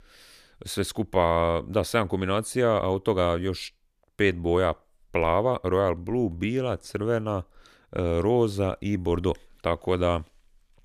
Sve skupa, da, sedam kombinacija, a od toga još pet boja, Plava, royal blue, bila, crvena, e, roza i bordo. Tako da,